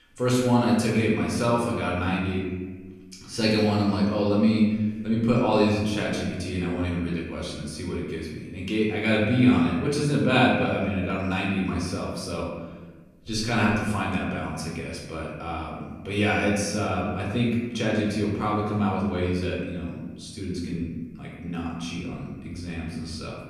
first one i took it myself i got a 90 second one i'm like oh let me let me put all these in chat GPT and I won't even read the question and see what it gives me. And it gave, I got a B on it, which isn't bad, but I mean, I got a 90 myself, so just kind of have to find that balance, I guess. But, um, but yeah, it's uh, I think chat GPT will probably come out with ways that, you know, students can like not cheat on exams and stuff,